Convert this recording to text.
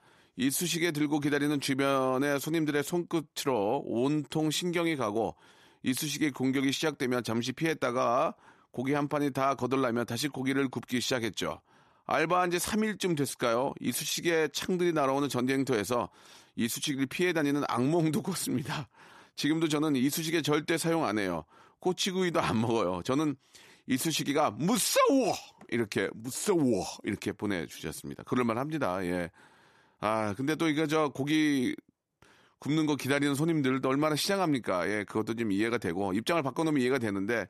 이쑤시개 들고 기다리는 주변의 손님들의 손끝으로 온통 신경이 가고 이쑤시개 공격이 시작되면 잠시 피했다가 고기 한 판이 다거들라면 다시 고기를 굽기 시작했죠. 알바한 지 3일쯤 됐을까요? 이쑤시개 창들이 날아오는 전쟁터에서 이쑤시개를 피해 다니는 악몽도 꿨습니다. 지금도 저는 이쑤시개 절대 사용 안 해요. 꼬치구이도 안 먹어요. 저는 이쑤시개가 무서워! 이렇게 무서워! 이렇게 보내주셨습니다. 그럴만 합니다. 예. 아 근데 또 이거 저 고기 굽는 거 기다리는 손님들도 얼마나 시장합니까 예 그것도 좀 이해가 되고 입장을 바꿔놓으면 이해가 되는데